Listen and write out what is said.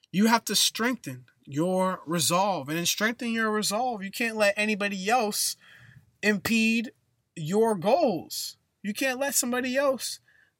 You have to strengthen your resolve, and in strengthening your resolve, you can't let anybody else impede your goals. You can't let somebody else